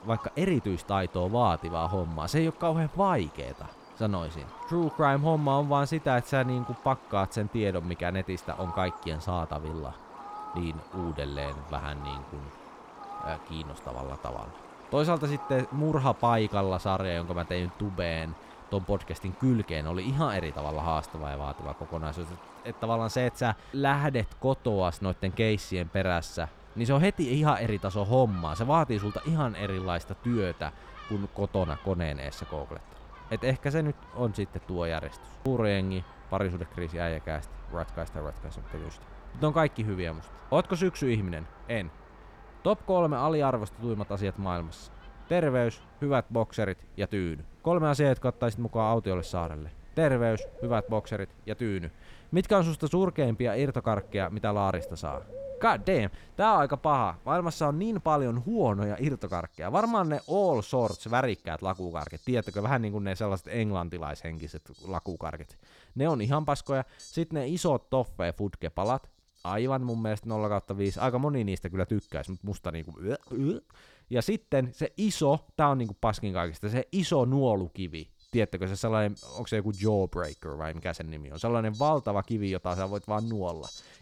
vaikka erityistaitoa vaativaa hommaa. Se ei ole kauhean vaikeeta, sanoisin. True crime homma on vaan sitä, että sä niinku pakkaat sen tiedon, mikä netistä on kaikkien saatavilla, niin uudelleen vähän niin kiinnostavalla tavalla. Toisaalta sitten Murha paikalla sarja, jonka mä tein tubeen ton podcastin kylkeen, oli ihan eri tavalla haastava ja vaativa kokonaisuus että tavallaan se, että sä lähdet kotoa noiden keissien perässä, niin se on heti ihan eri taso hommaa. Se vaatii sulta ihan erilaista työtä kuin kotona koneen eessä Et ehkä se nyt on sitten tuo järjestys. Puurojengi, kriisi äijäkäästi, ratkaista ratkaista, mutta Mutta on kaikki hyviä musta. Ootko syksy ihminen? En. Top kolme aliarvostetuimmat asiat maailmassa. Terveys, hyvät bokserit ja tyydy. Kolme asiaa, jotka ottaisit mukaan autiolle saarelle terveys, hyvät bokserit ja tyyny. Mitkä on susta surkeimpia irtokarkkeja, mitä laarista saa? God damn, tää on aika paha. Maailmassa on niin paljon huonoja irtokarkkeja. Varmaan ne all sorts värikkäät lakukarket, tiedätkö, vähän niin kuin ne sellaiset englantilaishenkiset lakukarket. Ne on ihan paskoja. Sitten ne isot toffee futkepalat. Aivan mun mielestä 0-5. Aika moni niistä kyllä tykkäisi, mutta musta niinku... Kuin... Ja sitten se iso, tää on niinku paskin kaikista, se iso nuolukivi tiettäkö se sellainen, onko se joku jawbreaker vai mikä sen nimi on, sellainen valtava kivi, jota sä voit vaan nuolla.